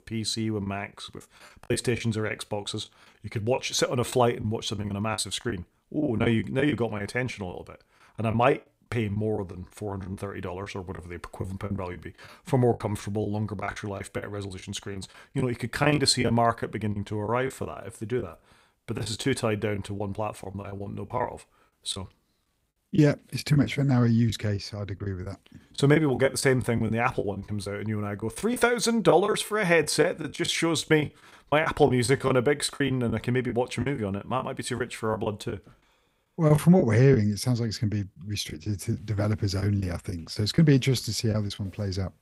PC, with Macs, with Playstations or Xboxes. You could watch, sit on a flight and watch something on a massive screen. Oh, now, you, now you've got my attention a little bit. And I might pay more than $430 or whatever the equivalent pound value would be for more comfortable, longer battery life, better resolution screens. You know, you could kind of see a market beginning to arrive for that if they do that. But this is too tied down to one platform that I want no part of. So. Yeah, it's too much for a narrow use case. I'd agree with that. So maybe we'll get the same thing when the Apple one comes out and you and I go $3,000 for a headset that just shows me my Apple music on a big screen and I can maybe watch a movie on it. That might be too rich for our blood too. Well, from what we're hearing, it sounds like it's going to be restricted to developers only. I think so. It's going to be interesting to see how this one plays out.